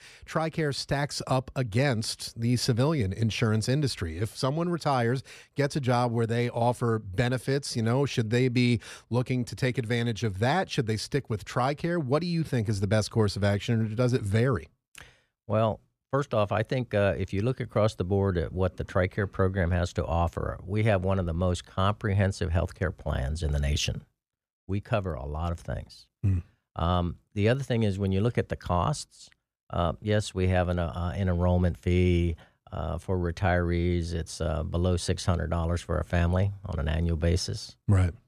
TRICARE stacks up against the civilian insurance industry? If someone retires, gets a job where they offer benefits, you know, should they be looking to take advantage of that? Should they stick with TRICARE? What do you think is the best course of action, or does it vary? Well, first off, I think uh, if you look across the board at what the TRICARE program has to offer, we have one of the most comprehensive healthcare plans in the nation we cover a lot of things. Mm. Um, the other thing is when you look at the costs, uh, yes, we have an, uh, an enrollment fee uh, for retirees. it's uh, below $600 for a family on an annual basis. Right. Uh,